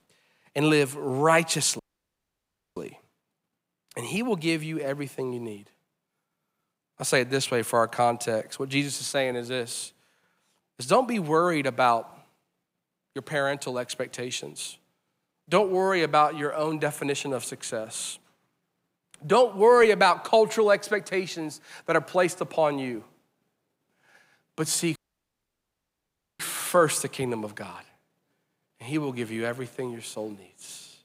and live righteously, and He will give you everything you need. I'll say it this way for our context. What Jesus is saying is this: is don't be worried about your parental expectations. Don't worry about your own definition of success. Don't worry about cultural expectations that are placed upon you. But seek first the kingdom of God, and he will give you everything your soul needs